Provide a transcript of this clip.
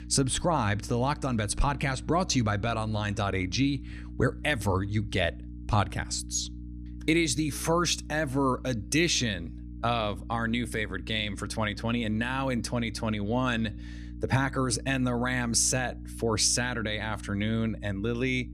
subscribe to the locked on bets podcast brought to you by betonline.ag wherever you get podcasts it is the first ever edition of our new favorite game for 2020 and now in 2021 the packers and the rams set for saturday afternoon and lily